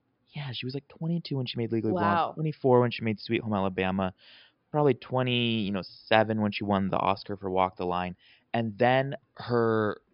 yeah she was like 22 when she made legally blonde wow. 24 when she made sweet home alabama probably 20 you know 7 when she won the oscar for walk the line and then her